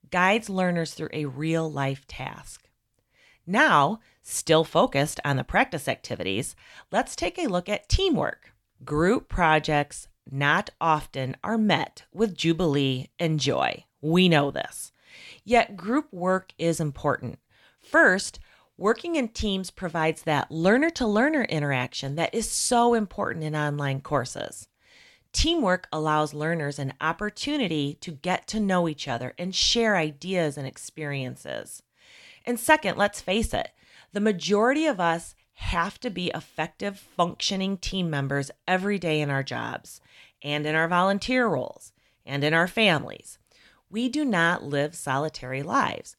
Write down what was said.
guides learners through a real life task. Now, still focused on the practice activities, let's take a look at teamwork group projects not often are met with jubilee and joy we know this yet group work is important first working in teams provides that learner to learner interaction that is so important in online courses teamwork allows learners an opportunity to get to know each other and share ideas and experiences and second let's face it the majority of us have to be effective, functioning team members every day in our jobs and in our volunteer roles and in our families. We do not live solitary lives,